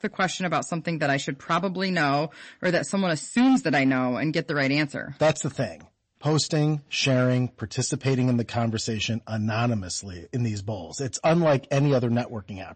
the question about something that I should probably know or that someone assumes that I know and get the right answer. That's the thing. Posting, sharing, participating in the conversation anonymously in these bowls. It's unlike any other networking